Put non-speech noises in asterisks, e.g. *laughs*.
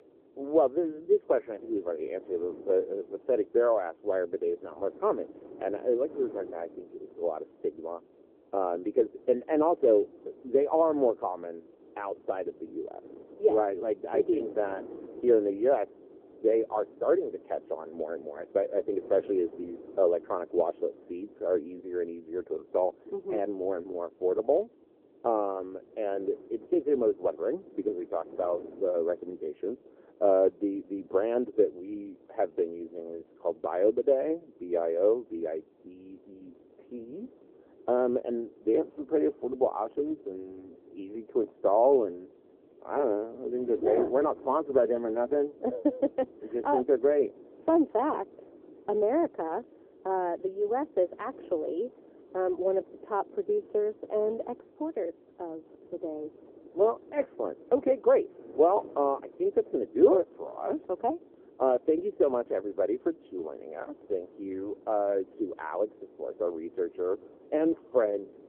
Well, this question, I think we've already answered but but Pathetic Barrel asks, why are bidets not more common? And like we were talking about, I think it's a lot of stigma Um, because and, and also they are more common outside of the U.S. Yes. Right. Like indeed. I think that here in the U.S. they are starting to catch on more and more. I think especially as these electronic washlet seats are easier and easier to install mm-hmm. and more and more affordable. Um, and in case anyone was wondering, because we talked about the uh, recommendations, uh, the, the brand that we have been using is called BioBidet, B-I-O-B-I-D-E-T. Um, and they yeah. have some pretty affordable options and easy to install. And I don't know, I think they're great. Yeah. We're not sponsored by them or nothing. *laughs* I just uh, think they're great. Fun fact, America, uh, the U.S. is actually, um, one of the top producers and exporters of bidets. Well, excellent. Okay, great. Well, uh, I think that's going to do it for us. Okay. Uh, thank you so much, everybody, for joining us. Thank you uh, to Alex, of course, our researcher and friend.